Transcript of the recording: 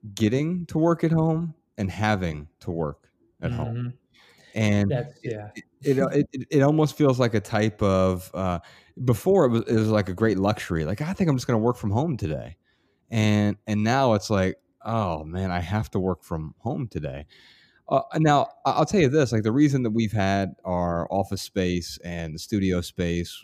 getting to work at home and having to work at mm-hmm. home. And That's, yeah, it it, it it almost feels like a type of uh, before it was, it was like a great luxury. Like I think I'm just going to work from home today, and and now it's like oh man, I have to work from home today. Uh, now I'll tell you this: like the reason that we've had our office space and the studio space